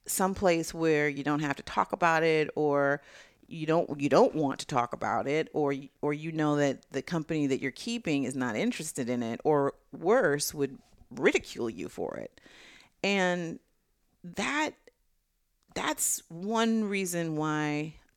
someplace where you don't have to talk about it, or you don't you don't want to talk about it, or or you know that the company that you're keeping is not interested in it, or worse would ridicule you for it. And that that's one reason why